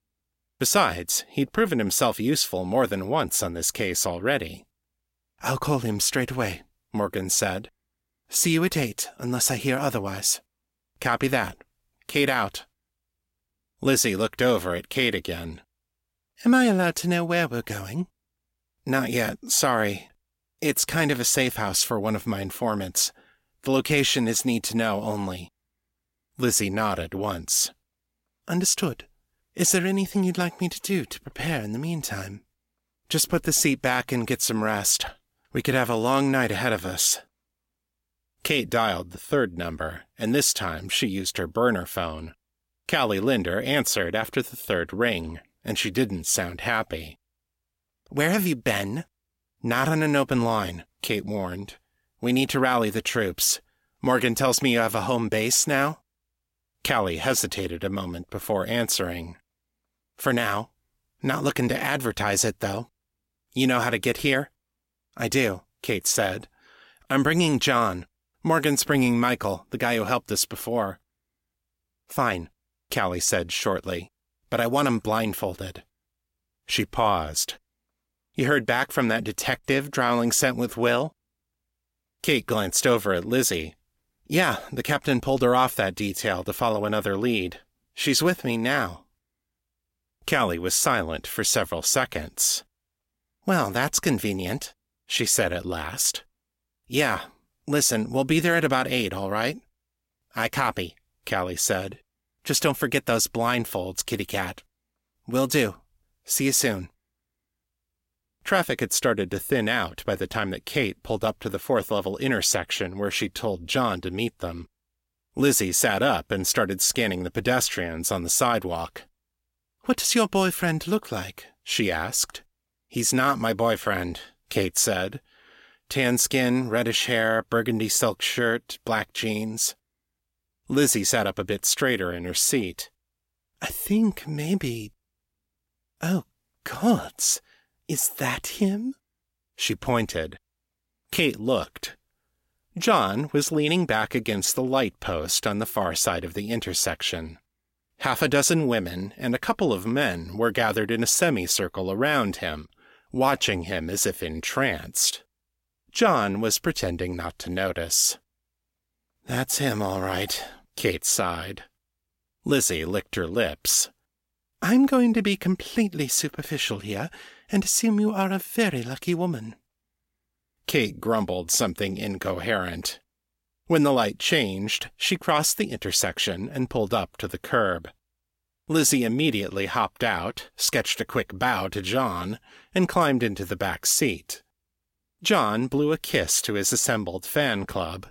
Besides, he'd proven himself useful more than once on this case already. I'll call him straight away, Morgan said. See you at eight, unless I hear otherwise. Copy that. Kate out. Lizzie looked over at Kate again. Am I allowed to know where we're going? Not yet, sorry. It's kind of a safe house for one of my informants. The location is need to know only. Lizzie nodded once. Understood. Is there anything you'd like me to do to prepare in the meantime? Just put the seat back and get some rest. We could have a long night ahead of us. Kate dialed the third number, and this time she used her burner phone. Callie Linder answered after the third ring, and she didn't sound happy. Where have you been? Not on an open line, Kate warned. We need to rally the troops. Morgan tells me you have a home base now? Callie hesitated a moment before answering. For now. Not looking to advertise it, though. You know how to get here? I do, Kate said. I'm bringing John. Morgan's bringing Michael, the guy who helped us before. Fine, Callie said shortly, but I want him blindfolded. She paused. You heard back from that detective, Drowling sent with Will kate glanced over at lizzie yeah the captain pulled her off that detail to follow another lead she's with me now. callie was silent for several seconds well that's convenient she said at last yeah listen we'll be there at about eight all right i copy callie said just don't forget those blindfolds kitty cat we'll do see you soon. Traffic had started to thin out by the time that Kate pulled up to the fourth level intersection where she told John to meet them. Lizzie sat up and started scanning the pedestrians on the sidewalk. What does your boyfriend look like? she asked. He's not my boyfriend, Kate said. Tan skin, reddish hair, burgundy silk shirt, black jeans. Lizzie sat up a bit straighter in her seat. I think maybe. Oh, gods. Is that him? She pointed. Kate looked. John was leaning back against the light post on the far side of the intersection. Half a dozen women and a couple of men were gathered in a semicircle around him, watching him as if entranced. John was pretending not to notice. That's him, all right, Kate sighed. Lizzie licked her lips. I'm going to be completely superficial here. And assume you are a very lucky woman. Kate grumbled something incoherent. When the light changed, she crossed the intersection and pulled up to the curb. Lizzie immediately hopped out, sketched a quick bow to John, and climbed into the back seat. John blew a kiss to his assembled fan club